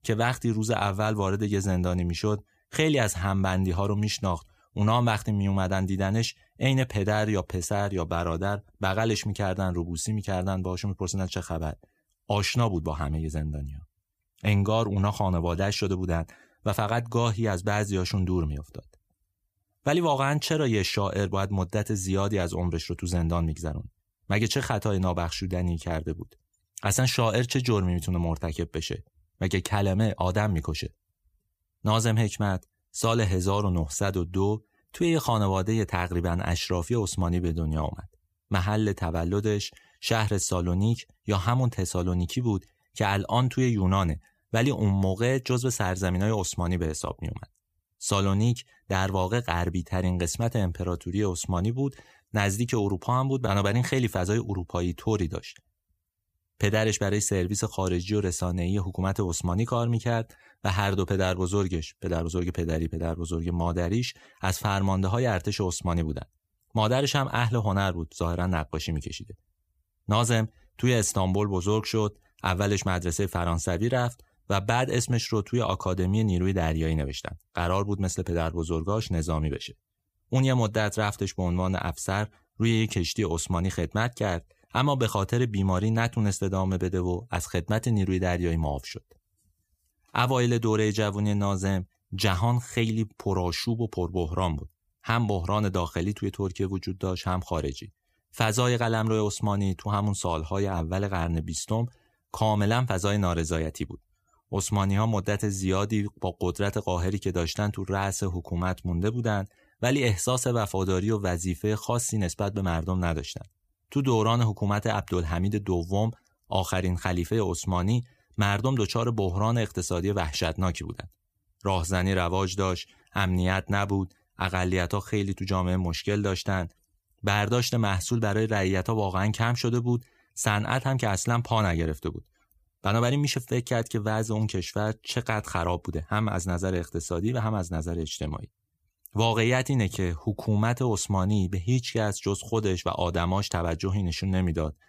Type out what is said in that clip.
که وقتی روز اول وارد یه زندانی میشد خیلی از همبندی ها رو میشناخت اونا وقتی می اومدن دیدنش عین پدر یا پسر یا برادر بغلش میکردن روبوسی میکردن باهاشون میپرسیدن چه خبر آشنا بود با همه زندانیا انگار اونا خانواده شده بودند و فقط گاهی از هاشون دور میافتاد. ولی واقعا چرا یه شاعر باید مدت زیادی از عمرش رو تو زندان میگذرون؟ مگه چه خطای نابخشودنی کرده بود؟ اصلا شاعر چه جرمی میتونه مرتکب بشه؟ مگه کلمه آدم میکشه؟ نازم حکمت سال 1902 توی یه خانواده تقریبا اشرافی عثمانی به دنیا آمد. محل تولدش شهر سالونیک یا همون تسالونیکی بود که الان توی یونانه ولی اون موقع جزو سرزمین های عثمانی به حساب می اومد. سالونیک در واقع غربی ترین قسمت امپراتوری عثمانی بود، نزدیک اروپا هم بود، بنابراین خیلی فضای اروپایی طوری داشت. پدرش برای سرویس خارجی و رسانه‌ای حکومت عثمانی کار میکرد و هر دو پدر بزرگش، پدر بزرگ پدری، پدر بزرگ مادریش از فرمانده های ارتش عثمانی بودند. مادرش هم اهل هنر بود، ظاهرا نقاشی میکشیده. نازم توی استانبول بزرگ شد، اولش مدرسه فرانسوی رفت و بعد اسمش رو توی آکادمی نیروی دریایی نوشتن. قرار بود مثل پدر بزرگاش نظامی بشه. اون یه مدت رفتش به عنوان افسر روی یک کشتی عثمانی خدمت کرد اما به خاطر بیماری نتونست ادامه بده و از خدمت نیروی دریایی معاف شد. اوایل دوره جوانی نازم جهان خیلی پرآشوب و پربحران بود. هم بحران داخلی توی ترکیه وجود داشت هم خارجی. فضای قلمرو عثمانی تو همون سالهای اول قرن بیستم کاملا فضای نارضایتی بود عثمانی ها مدت زیادی با قدرت قاهری که داشتن تو رأس حکومت مونده بودند ولی احساس وفاداری و وظیفه خاصی نسبت به مردم نداشتند تو دوران حکومت عبدالحمید دوم آخرین خلیفه عثمانی مردم دچار بحران اقتصادی وحشتناکی بودند راهزنی رواج داشت امنیت نبود اقلیت ها خیلی تو جامعه مشکل داشتند برداشت محصول برای رعیت واقعا کم شده بود صنعت هم که اصلا پا نگرفته بود بنابراین میشه فکر کرد که وضع اون کشور چقدر خراب بوده هم از نظر اقتصادی و هم از نظر اجتماعی واقعیت اینه که حکومت عثمانی به هیچ کس جز خودش و آدماش توجهی نشون نمیداد